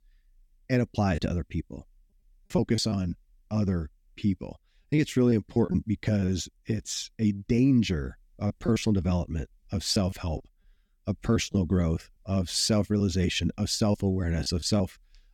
And apply it to other people. Focus on other people. I think it's really important because it's a danger of personal development, of self help, of personal growth, of self realization, of, of self awareness, of self,